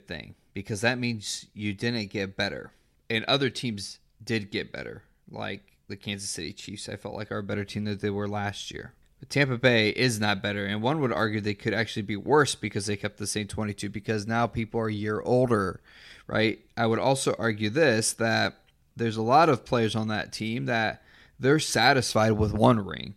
thing because that means you didn't get better. And other teams did get better, like the Kansas City Chiefs, I felt like are a better team than they were last year. But Tampa Bay is not better, and one would argue they could actually be worse because they kept the same 22 because now people are a year older, right? I would also argue this that there's a lot of players on that team that they're satisfied with one ring.